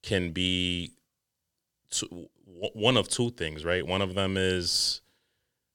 can be two, one of two things, right? One of them is.